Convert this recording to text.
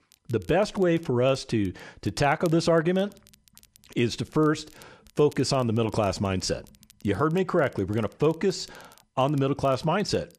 the best way for us to to tackle this argument is to first focus on the middle class mindset. you heard me correctly. we're going to focus on the middle class mindset.